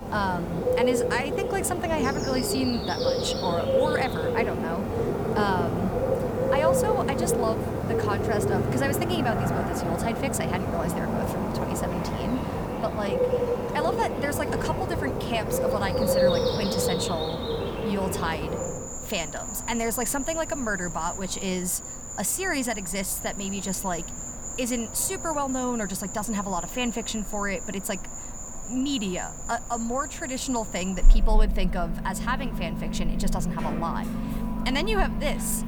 and is i think like something i haven't really seen that much or or ever i don't know um I also I just love the contrast of because I was thinking about these both as Yuletide fix I hadn't realized they were both from 2017 but like I love that there's like a couple different camps of what I consider like quintessential Yuletide fandoms and there's like something like a Murderbot which is a series that exists that maybe just like isn't super well known or just like doesn't have a lot of fanfiction for it but it's like media a, a more traditional thing that people would think of as having fanfiction it just doesn't have a lot and then you have this